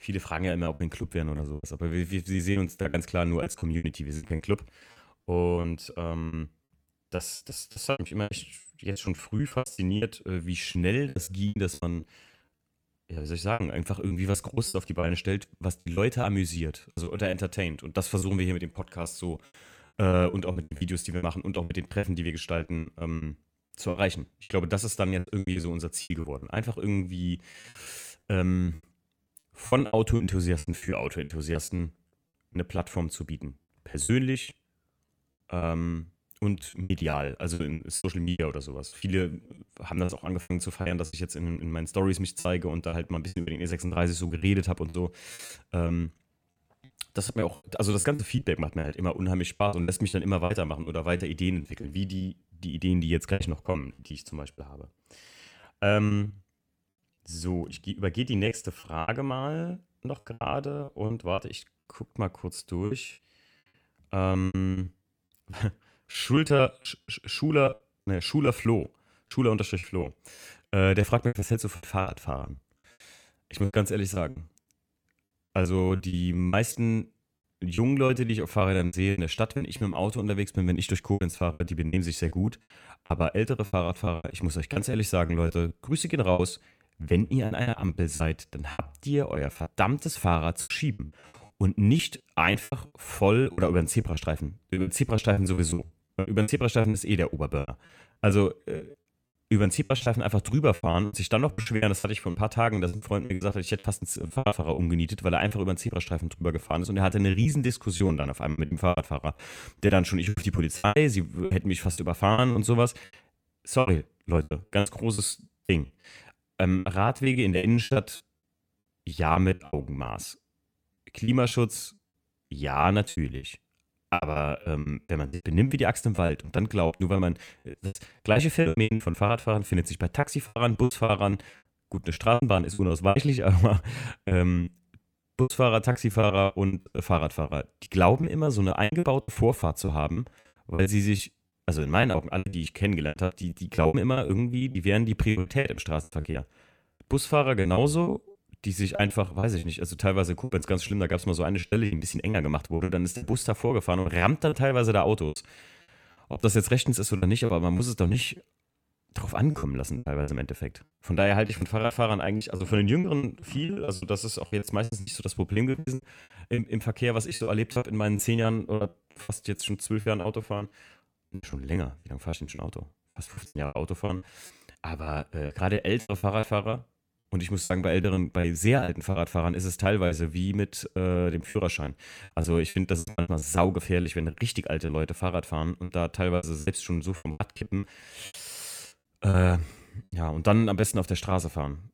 Viele fragen ja immer, ob wir ein Club wären oder sowas. Aber sie wir, wir, wir sehen uns da ganz klar nur als Community. Wir sind kein Club. Und... Ähm, das, das, das hat mich immer echt jetzt schon früh fasziniert, wie schnell das ging, dass man, ja, wie soll ich sagen, einfach irgendwie was Großes auf die Beine stellt, was die Leute amüsiert, also oder entertaint. Und das versuchen wir hier mit dem Podcast so, äh, und auch mit den Videos, die wir machen und auch mit den Treffen, die wir gestalten, ähm, zu erreichen. Ich glaube, das ist dann jetzt irgendwie so unser Ziel geworden. Einfach irgendwie ähm, von Auto-Enthusiasten für Autoenthusiasten eine Plattform zu bieten. Persönlich, ähm, und medial, also in Social Media oder sowas. Viele haben das auch angefangen zu feiern, dass ich jetzt in, in meinen Stories mich zeige und da halt mal ein bisschen über den E36 so geredet habe und so. Ähm, das hat mir auch, also das ganze Feedback macht mir halt immer unheimlich Spaß und lässt mich dann immer weitermachen oder weiter Ideen entwickeln, wie die, die Ideen, die jetzt gleich noch kommen, die ich zum Beispiel habe. Ähm, so, ich übergehe die nächste Frage mal noch gerade und warte, ich gucke mal kurz durch. Ähm. Schulter Schuler, ne, Schuler Flo, Schuler-Floh, der fragt mich, was hältst du von Fahrradfahrern? Ich muss ganz ehrlich sagen, also die meisten jungen Leute, die ich auf Fahrrädern sehe, in der Stadt, wenn ich mit dem Auto unterwegs bin, wenn ich durch Koblenz fahre, die benehmen sich sehr gut. Aber ältere Fahrradfahrer, ich muss euch ganz ehrlich sagen, Leute, Grüße gehen raus. Wenn ihr an einer Ampel seid, dann habt ihr euer verdammtes Fahrrad zu schieben. Und nicht einfach voll oder über den Zebrastreifen. Über den Zebrastreifen sowieso. und über den Zebrastreifen ist eh der Oberbörner. Also äh, über den Zebrastreifen einfach drüberfahren und sich dann noch beschweren. Das hatte ich vor ein paar Tagen, dass ein Freund mir gesagt hat, ich hätte fast einen Z- Fahrradfahrer umgenietet, weil er einfach über den Zebrastreifen drüber gefahren ist. Und er hatte eine Riesendiskussion dann auf einmal mit dem Fahrradfahrer. Der dann schon, ich rufe die Polizei, sie hätten mich fast überfahren und sowas. Sorry, Leute, ganz großes Ding. Ähm, Radwege in der Innenstadt, ja mit Augenmaß. Klimaschutz, ja, natürlich. Aber ähm, wenn man sich benimmt wie die Axt im Wald und dann glaubt, nur weil man... Das gleiche Phänomen von Fahrradfahrern findet sich bei Taxifahrern, Busfahrern... Gut, eine Straßenbahn ist unausweichlich, aber... Ähm, Busfahrer, Taxifahrer und äh, Fahrradfahrer. Die glauben immer so eine eingebaute Vorfahrt zu haben, weil sie sich... Also in meinen Augen alle, die ich kennengelernt habe, die, die glauben immer irgendwie, die wären die Priorität im Straßenverkehr. Busfahrer genauso die sich einfach, weiß ich nicht, also teilweise Kopenhagen ganz schlimm, da gab es mal so eine Stelle, die ein bisschen enger gemacht wurde, dann ist der Bus da vorgefahren und rammt dann teilweise da Autos. Ob das jetzt rechtens ist oder nicht, aber man muss es doch nicht drauf ankommen lassen, teilweise im Endeffekt. Von daher halte ich von Fahrradfahrern eigentlich, also von den Jüngeren viel, also das ist auch jetzt meistens nicht so das Problem gewesen im, im Verkehr, was ich so erlebt habe in meinen zehn Jahren oder fast jetzt schon zwölf Jahren Autofahren. Ne, naja, schon länger, wie lange fahre ich denn schon Auto? Fast 15 Jahre Autofahren. Aber äh, gerade ältere Fahrradfahrer, und ich muss sagen, bei älteren, bei sehr alten Fahrradfahrern ist es teilweise wie mit äh, dem Führerschein. Also ich finde, das ist manchmal saugefährlich, wenn richtig alte Leute Fahrrad fahren und da teilweise selbst schon so vom Rad kippen. Äh, ja, und dann am besten auf der Straße fahren.